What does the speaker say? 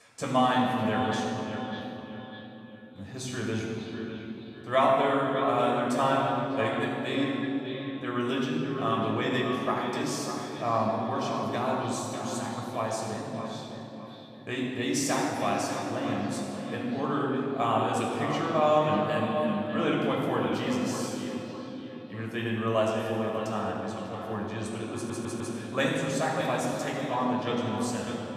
to mind from their history, the history of Israel. Throughout their, uh, their time, they, they, their religion, um, the way they practiced um, worship of God was through sacrifice of animals. They, they sacrificed lambs in order, um, as a picture of, and, and, and really to point forward to Jesus, even if they didn't realize it fully at the time, it was to point forward to Jesus. But it was lambs were sacrificed to take on the judgment of sin.